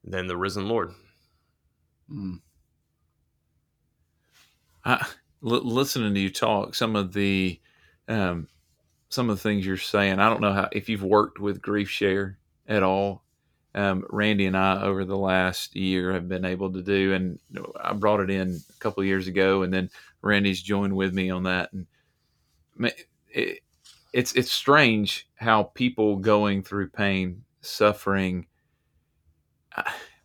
than the risen Lord. Mm. I, l- listening to you talk, some of the um, some of the things you're saying, I don't know how if you've worked with grief share at all. Um, Randy and I over the last year have been able to do, and I brought it in a couple of years ago, and then Randy's joined with me on that, and. It, it's it's strange how people going through pain, suffering.